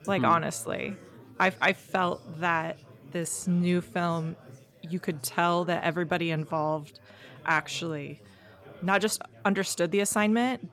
Like mm-hmm. honestly, I I felt that this new film you could tell that everybody involved actually not just understood the assignment,